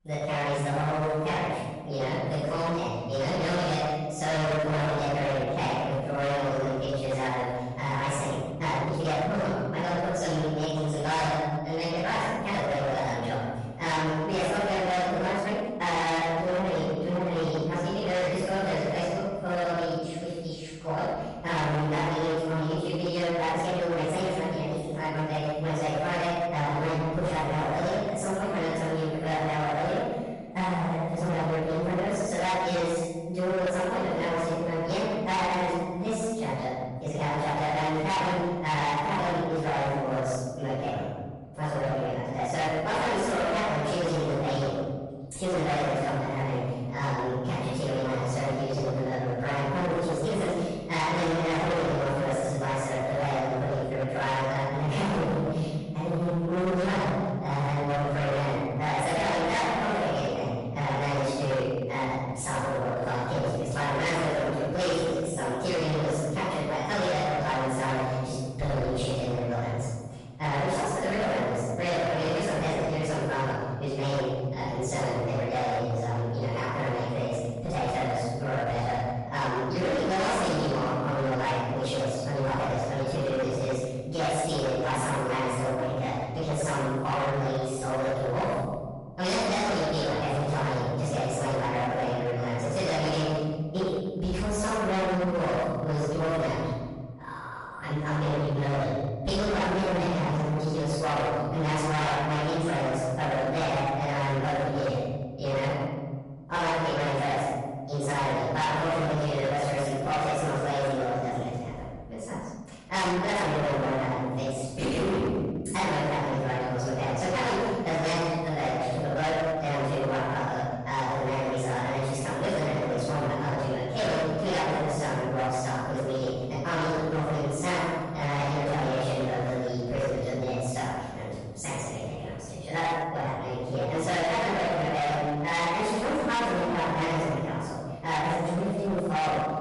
that carries the whole carriage. You know the content. You know you don't want to get so caught up in decorating the cake with drawing all the little pictures out of uh, icing uh, that you forget. Hold on, I got to put some eggs and some butter. And make it rise. Kato will tell you all about that, I'm sure. Um, but yes, welcome everybody to the live stream. Uh, do we have any? Do we have any housekeeping? There is a Discord, there is a Facebook for the Swifty Squad. Um, that will be linked on the YouTube video. Uh, the schedule remains the same. It's 9 p.m. Eastern time, Monday, Wednesday, Friday. Uh, we might push out an hour earlier at some point. I know that some of you would prefer an hour earlier uh, for some of our European friendos, so that is doable at some point, but for now we'll stick with 9pm, uh, and this chapter is a Catelyn chapter, and Catelyn, uh, Catelyn is riding towards Moat Cailin. That's what we're talking about today. So, last time we saw Catelyn, she was in the Vale. She was in the Vale just after having... Um, captured Tyrion Lannister and accused him of the murder of Bran, a crime of which he was innocent. Uh, and then uh, hauling him off to her sister Lysa at the Vale and putting him through a trial, uh, and then having him, having him win the trial, uh, and walk a free man. Uh, so Catelyn, without accomplishing anything, uh, managed to. Uh, start the War of the Five Kings because Tywin Lannister was not too pleased that his son Tyrion was captured by a Tully. Therefore, Tywin started just burning shit in the Riverlands, uh, which sucks for the Riverlanders. Really, I mean, if you're some peasant, if you're just some farmer whose main uh, concern every day is, um, you know, how can I make these potatoes grow better. Um, you really, the last thing you want on your, like, wish list, on your bucket list, on your to-do list is get speared by some Lannister wanker because some foreign lady stole a dwarf. I mean, that's, that's what you'd feel like as you're dying, just getting slain by Grelkogain in the Riverlands. You'll sit there thinking, it, it, because some random dwarf was dwarf-napped, I'm, I'm gonna be murdered. People who I've never met are having some ridiculous squabble, and that's why my entrails are over there and I'm over here. You know? I'd like to keep my entrails inside of me. But unfortunately due to Westerosi politics amongst ladies and the lords it doesn't get to happen. It sucks. Um, but that's something we'll learn more about in feast. At the moment Catelyn is riding towards Mokalen. So Catelyn has left the Vale. She took a boat down to White Harbour uh, where the Manderleys are, and then she's come with the Manderleys from White Harbour to Moat Calen to meet up with her son Rob Stark, who is leading an army of Northmen south. Uh, in retaliation over the imprisonment of Ned Stark and Sansa being taken a hostage, so that's what's happening here. And so Catelyn approaches Moat uh, and she finds it hard to make out the banners on the castle. Uh, there's a drifting fog